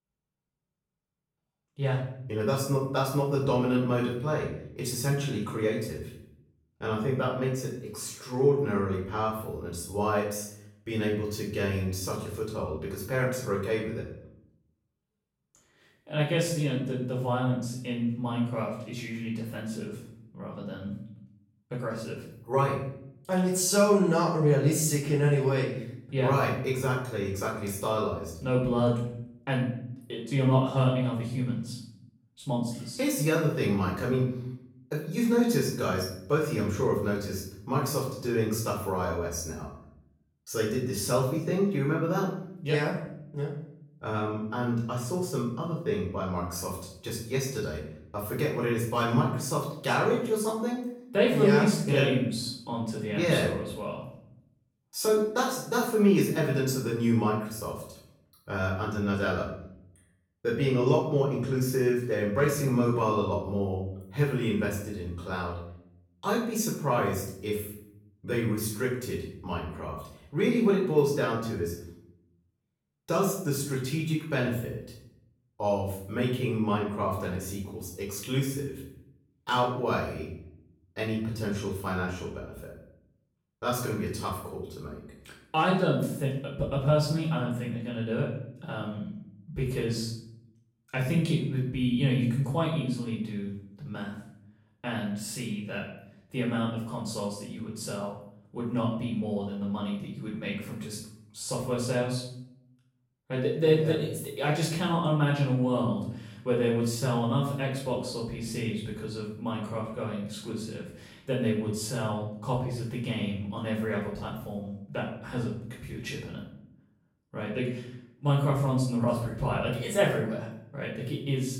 Yeah, you know that's not that's not the dominant mode of play. It's essentially creative, and I think that makes it extraordinarily powerful, and it's why it's. Being able to gain such a foothold because parents are okay with it. And I guess, you know, the the violence in Minecraft is usually defensive rather than aggressive. Right. And it's so not realistic in any way. Yeah. Right. Exactly. Exactly stylized. No blood. And it, you're not hurting other humans. It's monsters. Here's the other thing, Mike. I mean, you've noticed, guys, both of you, I'm sure, have noticed Microsoft are doing stuff for iOS now. So they did this selfie thing. Do you remember that? Yep. Yeah, yeah. Um, and I saw some other thing by Microsoft just yesterday. I forget what it is by Microsoft Garage or something. They've yeah. released yeah. games onto the App yeah. Store as well. So that's that for me is evidence of the new Microsoft uh, under Nadella. They're being a lot more inclusive. They're embracing mobile a lot more. Heavily invested in cloud. I'd be surprised if. They restricted Minecraft. Really, what it boils down to is does the strategic benefit of making Minecraft and its equals exclusive outweigh any potential financial benefit? That's going to be a tough call to make. I don't think, personally, I don't think they're going to do it um, because I think it would be, you know, you can quite easily do the math and see that. The amount of consoles that you would sell would not be more than the money that you would make from just software sales. Right? They're, yeah. they're, it's, I just cannot imagine a world where they would sell enough Xbox or PCs because of Minecraft going exclusive, then they would sell copies of the game on every other platform that has a computer chip in it. Right? Like Minecraft runs on the Raspberry Pi. Like it's everywhere, right? Like it is